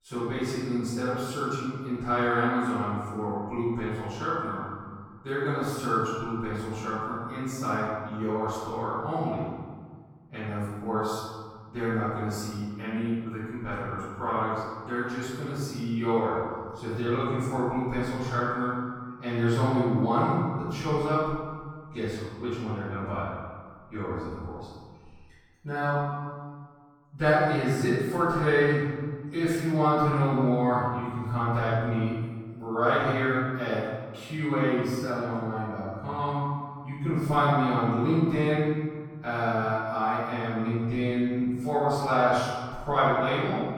so basically instead of searching entire amazon for blue pencil sharpener they're going to search blue pencil sharpener inside your store only and of course they're not going to see any of the competitors products they're just going to see yours so if they're looking for a blue pencil sharpener and there's only one that shows up guess which one they're going to buy yours of course now that is it for today if you want to know more, you can contact me right here at QASellingOnline.com. You can find me on LinkedIn. Uh, I am LinkedIn forward slash private label.